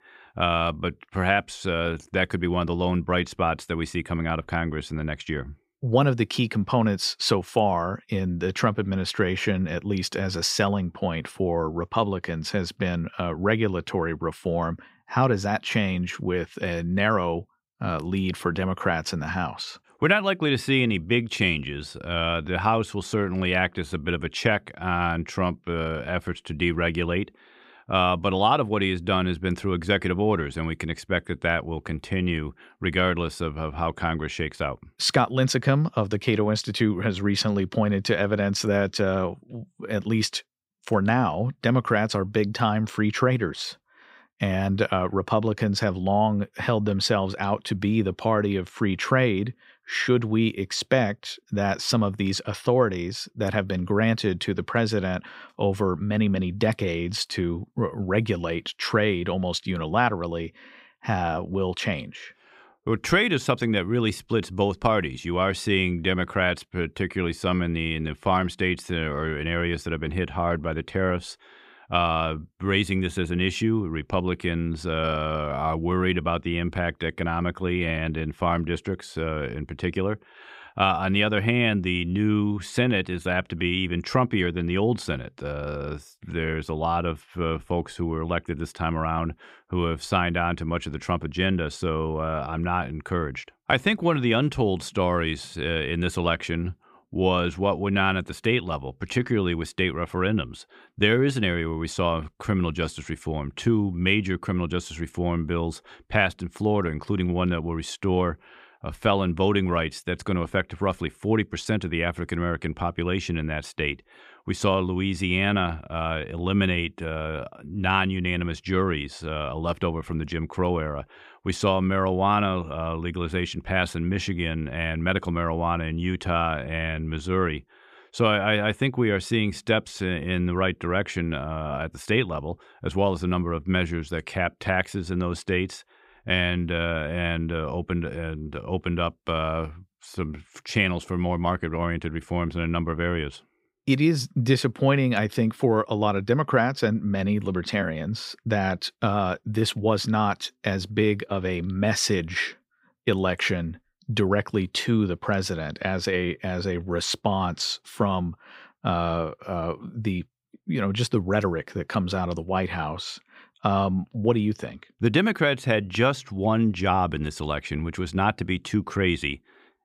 but perhaps uh, that could be one of the lone bright spots that we see coming out of congress in the next year. one of the key components so far in the trump administration, at least as a selling point for republicans, has been uh, regulatory reform. how does that change with a narrow uh, lead for democrats in the house? We're not likely to see any big changes. Uh, the House will certainly act as a bit of a check on Trump's uh, efforts to deregulate. Uh, but a lot of what he has done has been through executive orders, and we can expect that that will continue regardless of, of how Congress shakes out. Scott Linsicum of the Cato Institute has recently pointed to evidence that, uh, at least for now, Democrats are big-time free traders. And uh, Republicans have long held themselves out to be the party of free trade. Should we expect that some of these authorities that have been granted to the president over many many decades to re- regulate trade almost unilaterally uh, will change? Well, trade is something that really splits both parties. You are seeing Democrats, particularly some in the, in the farm states or are in areas that have been hit hard by the tariffs. Uh, raising this as an issue. republicans uh, are worried about the impact economically and in farm districts uh, in particular. Uh, on the other hand, the new senate is apt to be even trumpier than the old senate. Uh, there's a lot of uh, folks who were elected this time around who have signed on to much of the trump agenda, so uh, i'm not encouraged. i think one of the untold stories uh, in this election, was what went on at the state level, particularly with state referendums. There is an area where we saw criminal justice reform, two major criminal justice reform bills passed in Florida, including one that will restore a uh, felon voting rights that's going to affect roughly 40% of the african american population in that state. we saw louisiana uh, eliminate uh, non-unanimous juries, a uh, leftover from the jim crow era. we saw marijuana uh, legalization pass in michigan and medical marijuana in utah and missouri. so i, I think we are seeing steps in the right direction uh, at the state level, as well as a number of measures that cap taxes in those states. And uh, and uh, opened and opened up uh, some f- channels for more market-oriented reforms in a number of areas. It is disappointing, I think, for a lot of Democrats and many libertarians that uh, this was not as big of a message election directly to the president as a as a response from uh, uh, the you know just the rhetoric that comes out of the White House. Um, what do you think? The Democrats had just one job in this election, which was not to be too crazy,